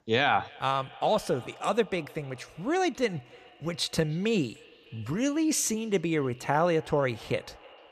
yeah. Um, also, the other big thing, which really didn't, which to me really seemed to be a retaliatory hit.